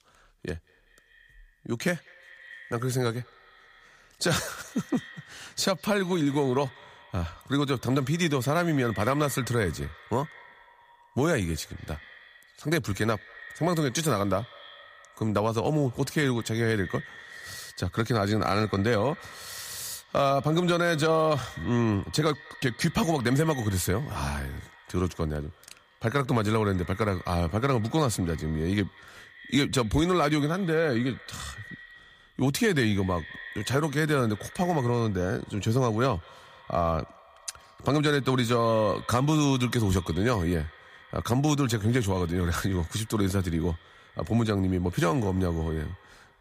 예. 욕해. 난 그렇게 생각해. 자. 샷8 9 1 0으로 아, 그리고 저 당장 피디도 사람이면 바람났을 틀어야지 어? 뭐야 이게 지금다. 상대 불쾌나생방송에뛰쳐 나간다. 그럼 나와서 어머 어떻게 해야 될까? 해야 될걸? 자, 그렇게는 아직은 안할 건데요. 아, 방금 전에 저, 음, 제가 귀파고막 냄새 맡고 그랬어요. 아 들어줄 건데 아주 발가락도 맞으려고 그랬는데 발가락, 아, 발가락을 묶어놨습니다. 지금 이게, 이게, 이게 보이는 라디오긴 한데 이게, 하, 이게 어떻게 해야 돼? 이거 막 자유롭게 해야 되는데 코 파고 막 그러는데 좀 죄송하고요. 아, 방금 전에 또 우리 저 간부들께서 오셨거든요. 예. 아, 간부들 제가 굉장히 좋아하거든요. 그래가지고 90도로 인사드리고 아, 본부장님이 뭐 필요한 거 없냐고, 예.